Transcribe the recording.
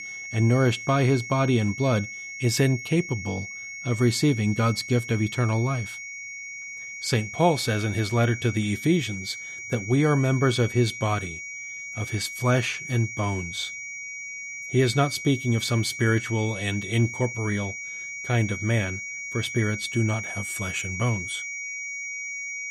and nourished by his body and blood is incapable of receiving God's gift of eternal life? St. Paul says in his letter to the Ephesians that we are members of his body, of his flesh and bones. He is not speaking of some spiritual and incorporeal kind of man. For spirits do not have flesh and bones.